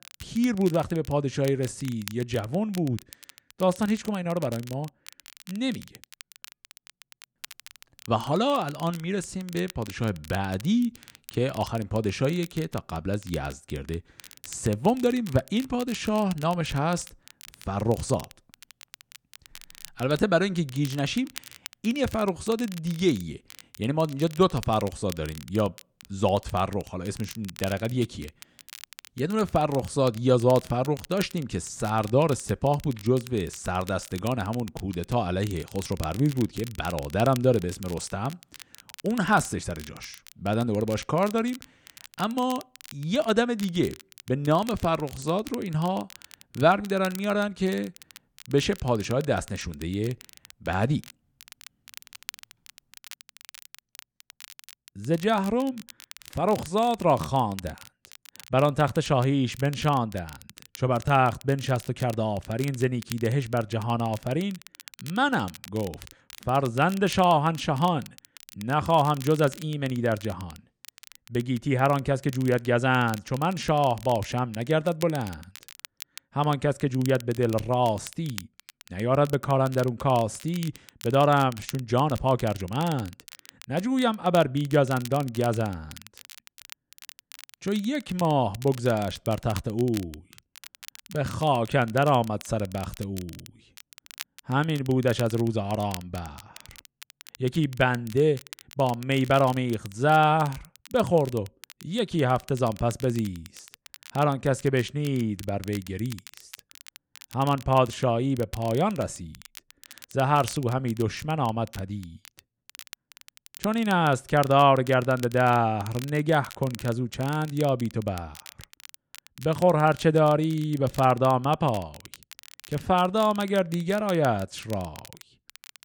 پیر بود وقتی به پادشاهی رسید یا جوان بود داستان هیچ کم اینا رو برای ما نمیگه و حالا الان میرسیم به پادشاه بعدی که آخرین پادشاهیه که تا قبل از یزدگرده سوم داریم و این پادشاه نامش هست فرخزاد البته برای اینکه گیج نشیم این یه فرخزاد دیگه ایه یعنی ما اینجا دو تا فرخزاد داریم یا زاد فرخ حالا اسمشون در یکیه یه نوع فرخزاد یا زاد فرخ داشتیم که سردار سپاه بود جزو سردستگان همون کودتا علیه خسرو پرویز بود که برادرم داره به اسم رستم اون هستش در جاش بعدن دوباره باش کار داریم اما یه آدم دیگه به نام فرخزاد رو اینها ور دارن میارن که بشه پادشاه دست نشوندهی بعدی ز جهرم فرخزاد را خواندند بر آن تخت شاهیش بنشاندند چو بر تخت بنشست و کرد آفرین نیکی دهش بر جهان آفرین منم گفت فرزند شاهن شاهان نخواهم جز از ایمنی در جهان بگیتی هر آن کس که جویت گزند چو من شاه باشم نگردد بلند همان کس که جویت به دل راستی نیارد به کارم در کاستی بدارم چون جان پاک ارجمند نجویم ابر بی گزندان گزند چو یک ماه بگذشت بر تخت اوی به خاک اندر آمد سر بخت اوی همین بودش از روز آرام بر یکی بنده با میبرامیخت زهر بخورد و یکی هفته زان پس بزیست هر کس که بشنید بر وی گریست همان پادشاهی به پایان رسید زهر سو همی دشمن آمد پدید چون این است کردار گردند دهر نگه کن که او چند یا بی تو بر بخور هر چه داری به فردا مپای که فردا مگر دیگر آیت رای